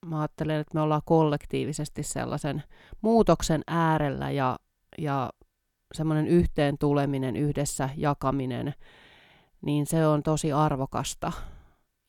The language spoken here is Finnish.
mä ajattelen, että me ollaan kollektiivisesti sellaisen muutoksen äärellä ja ja semmoinen yhteen tuleminen, yhdessä jakaminen, niin se on tosi arvokasta,